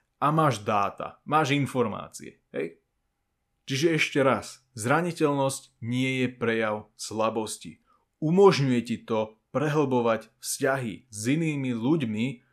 a máš dáta, máš informácie. Hej? Čiže ešte raz, zraniteľnosť nie je prejav slabosti. Umožňuje ti to prehlbovať vzťahy s inými ľuďmi,